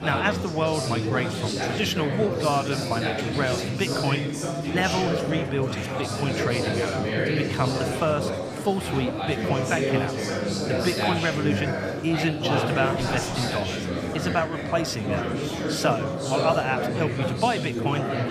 now as the world migrates from traditional walled garden financial rails to bitcoin Level has rebuilt its Bitcoin trading app to become the first full suite Bitcoin banking app. The Bitcoin revolution isn't just about investing dollars, it's about replacing them. So, while other apps help you to buy Bitcoin,